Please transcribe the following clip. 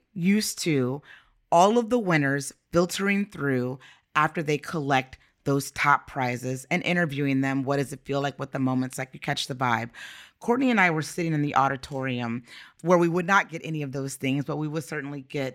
used to all of the winners filtering through after they collect those top prizes and interviewing them. What does it feel like? What the moment's like? You catch the vibe. Courtney and I were sitting in the auditorium where we would not get any of those things, but we would certainly get